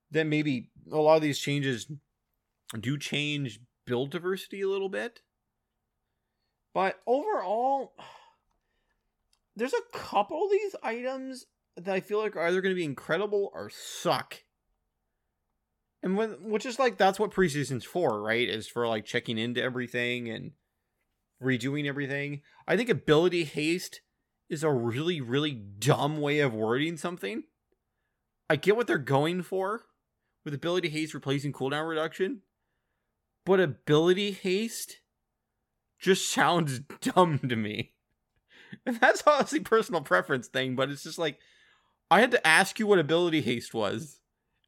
that maybe a lot of these changes do change build diversity a little bit, but overall there's a couple of these items that i feel like are either going to be incredible or suck and when, which is like that's what preseason's for right is for like checking into everything and redoing everything i think ability haste is a really really dumb way of wording something i get what they're going for with ability haste replacing cooldown reduction but ability haste just sounds dumb to me and that's obviously personal preference thing, but it's just like I had to ask you what ability haste was.